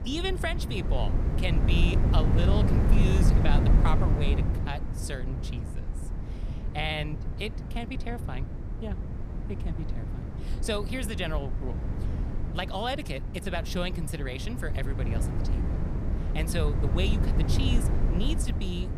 Even French people can be a little confused about the proper way to cut certain cheeses. And it can be terrifying. Yeah, it can be terrifying. So here's the general rule like all etiquette, it's about showing consideration for everybody else at the table. And so the way you cut the cheese needs to be